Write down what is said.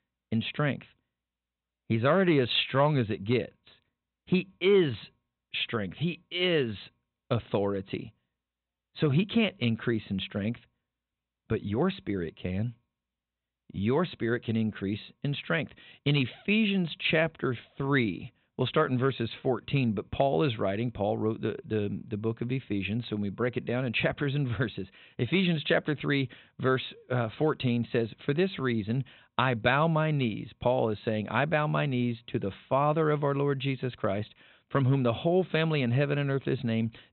in strength. He's already as strong as it gets. He is strength, he is authority. So he can't increase in strength, but your spirit can. Your spirit can increase in strength. In Ephesians chapter 3, We'll start in verses fourteen, but Paul is writing. Paul wrote the, the the book of Ephesians, so we break it down in chapters and verses. Ephesians chapter three, verse uh, fourteen says, "For this reason, I bow my knees." Paul is saying, "I bow my knees to the Father of our Lord Jesus Christ, from whom the whole family in heaven and earth is named,